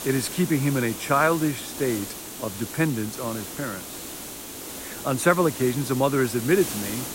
it is keeping him in a childish state of dependence on his parents on several occasions a mother has admitted to me